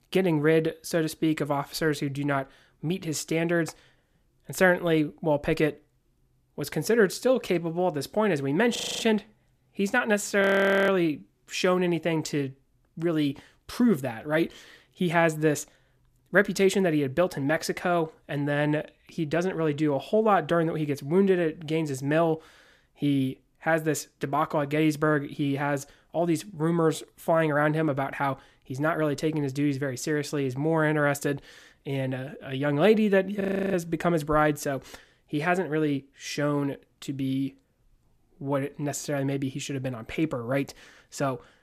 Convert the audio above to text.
getting rid so to speak of officers who do not meet his standards and certainly while Pickett was considered still capable at this point as we mentioned he's not necessarily shown anything to really prove that right he has this reputation that he had built in Mexico and then he doesn't really do a whole lot during that he gets wounded at gains his mill he has this debacle at Gettysburg he has all these rumors flying around him about how he's not really taking his duties very seriously he's more interested in a, a young lady that has become his bride so he hasn't really shown to be what it necessarily maybe he should have been on paper right so